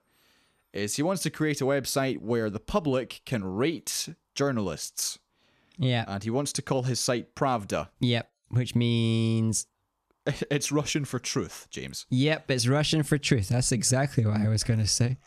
is he wants to create a website where the public can rate journalists yeah and he wants to call his site pravda yep which means it's russian for truth james yep it's russian for truth that's exactly what i was going to say